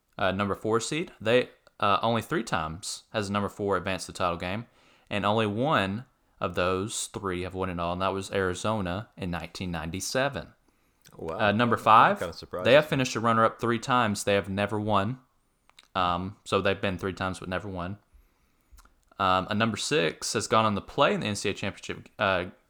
Uh, number four seed, they uh, only three times has a number four advanced the title game, and only one of those three have won it all, and that was Arizona in 1997. Wow. Uh, number five, kind of they have finished a runner-up three times. They have never won, um, so they've been three times but never won. Um, a number six has gone on the play in the NCAA championship uh,